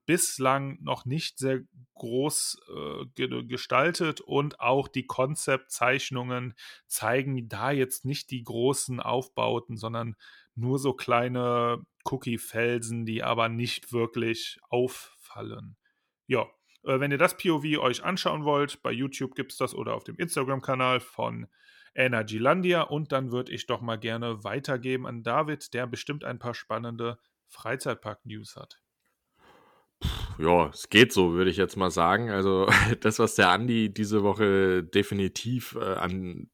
bislang noch nicht sehr groß äh, gestaltet und auch die Konzeptzeichnungen zeigen da jetzt nicht die großen Aufbauten, sondern nur so kleine Cookie-Felsen, die aber nicht wirklich auffallen. Ja, wenn ihr das POV euch anschauen wollt, bei YouTube gibt's das oder auf dem Instagram-Kanal von EnergyLandia und dann würde ich doch mal gerne weitergeben an David, der bestimmt ein paar spannende Freizeitpark-News hat. Ja, es geht so, würde ich jetzt mal sagen. Also, das, was der Andi diese Woche definitiv an